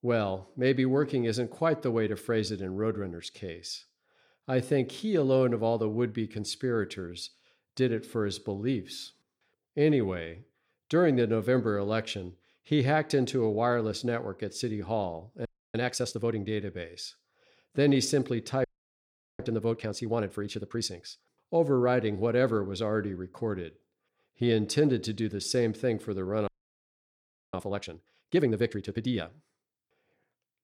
Well, maybe working isn't quite the way to phrase it in Roadrunner's case. I think he alone of all the would be conspirators did it for his beliefs. Anyway, during the November election, he hacked into a wireless network at City Hall and accessed the voting database. Then he simply typed in the vote counts he wanted for each of the precincts, overriding whatever was already recorded. He intended to do the same thing for the runoff election, giving the victory to Padilla.